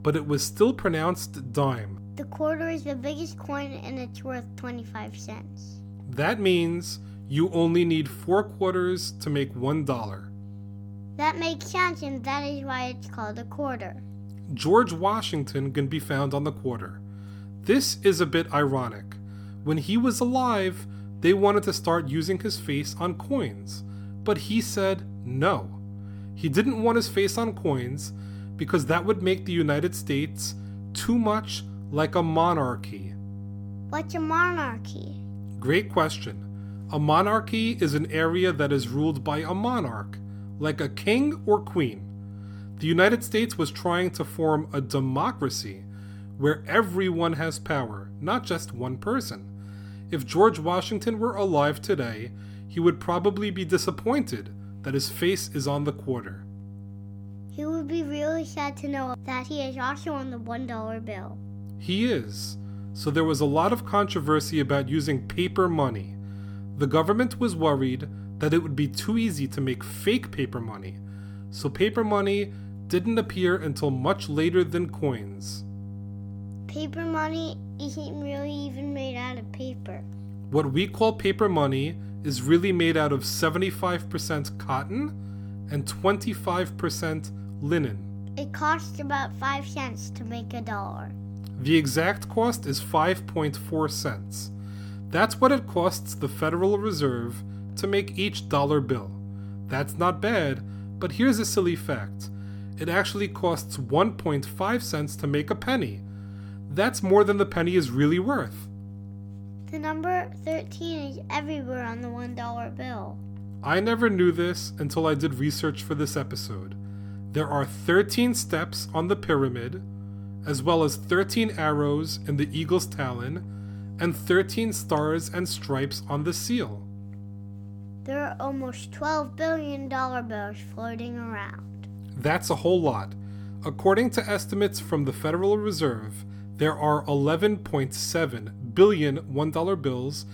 but it was still pronounced dime. The quarter is the biggest coin and it's worth 25 cents. That means you only need four quarters to make one dollar. That makes sense and that is why it's called a quarter. George Washington can be found on the quarter. This is a bit ironic. When he was alive, they wanted to start using his face on coins, but he said no. He didn't want his face on coins because that would make the United States too much like a monarchy. What's a monarchy? Great question. A monarchy is an area that is ruled by a monarch, like a king or queen. The United States was trying to form a democracy where everyone has power, not just one person. If George Washington were alive today, he would probably be disappointed that his face is on the quarter. He would be really sad to know that he is also on the $1 bill. He is. So there was a lot of controversy about using paper money. The government was worried that it would be too easy to make fake paper money. So paper money. Didn't appear until much later than coins. Paper money isn't really even made out of paper. What we call paper money is really made out of 75% cotton and 25% linen. It costs about 5 cents to make a dollar. The exact cost is 5.4 cents. That's what it costs the Federal Reserve to make each dollar bill. That's not bad, but here's a silly fact. It actually costs 1.5 cents to make a penny. That's more than the penny is really worth. The number 13 is everywhere on the $1 bill. I never knew this until I did research for this episode. There are 13 steps on the pyramid, as well as 13 arrows in the eagle's talon, and 13 stars and stripes on the seal. There are almost 12 billion dollar bills floating around. That's a whole lot. According to estimates from the Federal Reserve, there are 11.7 billion $1 bills